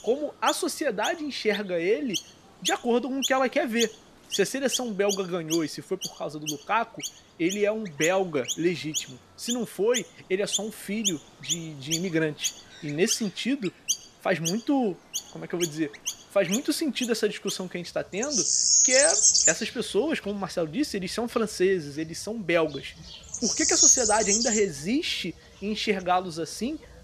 como a sociedade enxerga ele de acordo com o que ela quer ver. Se a seleção belga ganhou e se foi por causa do Lukaku, ele é um belga legítimo. Se não foi, ele é só um filho de, de imigrante. E nesse sentido, faz muito como é que eu vou dizer faz muito sentido essa discussão que a gente está tendo que é essas pessoas como o Marcelo disse eles são franceses eles são belgas por que, que a sociedade ainda resiste em enxergá-los assim